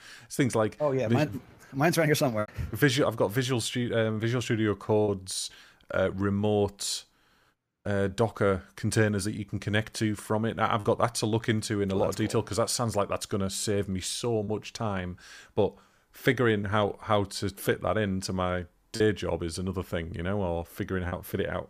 it's things like oh yeah vis- Mine, mine's right here somewhere visual i 've got visual stu- um, visual studio Codes, uh, remote. Uh, Docker containers that you can connect to from it. I've got that to look into in oh, a lot of detail because cool. that sounds like that's gonna save me so much time. But figuring how how to fit that into my day job is another thing, you know. Or figuring how to fit it out